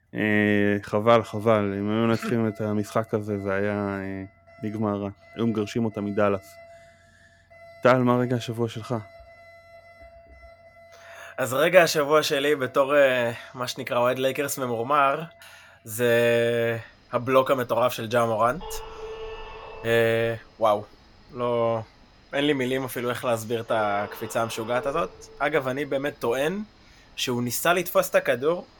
חד משמעית. אה, חבל חבל, אם היו מנצחים את המשחק הזה זה היה אה, נגמר היו מגרשים אותה מדלאס. טל, מה רגע השבוע שלך? אז רגע השבוע שלי בתור אה, מה שנקרא אוהד לייקרס ממורמר, זה הבלוק המטורף של ג'ה מורנט. אה, וואו, לא, אין לי מילים אפילו איך להסביר את הקפיצה המשוגעת הזאת. אגב אני באמת טוען שהוא ניסה לתפוס את הכדור,